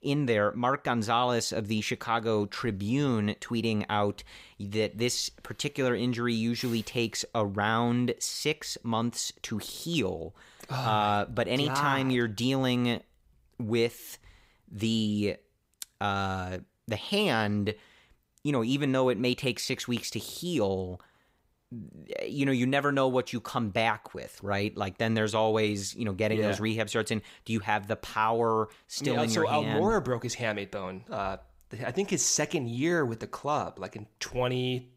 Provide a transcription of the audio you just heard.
in there. Mark Gonzalez of the Chicago Tribune tweeting out that this particular injury usually takes around six months to heal, oh, uh, but anytime God. you're dealing with the uh, the hand, you know, even though it may take six weeks to heal. You know, you never know what you come back with, right? Like then, there's always you know getting yeah. those rehab starts in. Do you have the power still I mean, in also, your hand? So Almora broke his hamate bone. Uh, I think his second year with the club, like in